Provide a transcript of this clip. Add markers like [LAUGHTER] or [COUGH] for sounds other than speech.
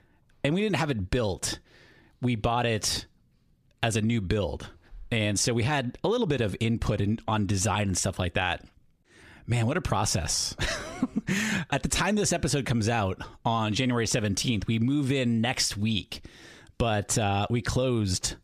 and we didn't have it built we bought it as a new build and so we had a little bit of input in, on design and stuff like that man what a process [LAUGHS] at the time this episode comes out on january 17th we move in next week but uh, we closed